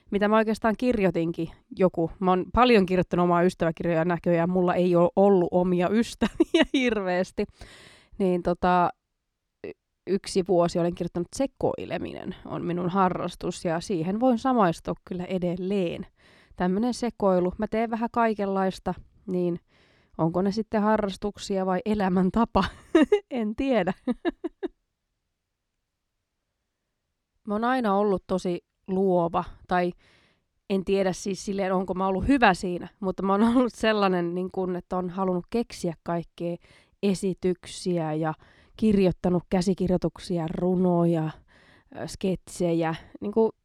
mitä mä oikeastaan kirjoitinkin joku, mä oon paljon kirjoittanut omaa ystäväkirjoja ja mulla ei ole ollut omia ystäviä hirveästi. Niin tota, yksi vuosi olen kirjoittanut että sekoileminen on minun harrastus ja siihen voin samaistua kyllä edelleen. Tämmöinen sekoilu, mä teen vähän kaikenlaista, niin onko ne sitten harrastuksia vai elämäntapa, en tiedä. Mä oon aina ollut tosi luova, tai en tiedä siis silleen, onko mä ollut hyvä siinä, mutta mä oon ollut sellainen, niin kun, että oon halunnut keksiä kaikkea esityksiä ja kirjoittanut käsikirjoituksia, runoja, sketsejä. Niin